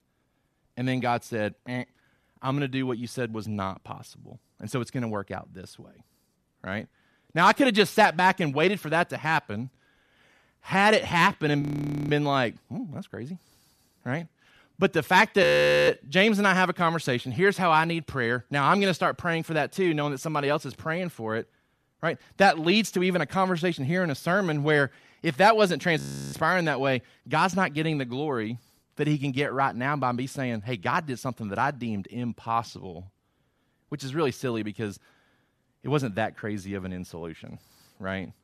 And then God said, eh, I'm going to do what you said was not possible. And so it's going to work out this way, right? Now I could have just sat back and waited for that to happen, had it happened and been like, That's crazy right but the fact that james and i have a conversation here's how i need prayer now i'm going to start praying for that too knowing that somebody else is praying for it right that leads to even a conversation here in a sermon where if that wasn't transpiring that way god's not getting the glory that he can get right now by me saying hey god did something that i deemed impossible which is really silly because it wasn't that crazy of an insolution right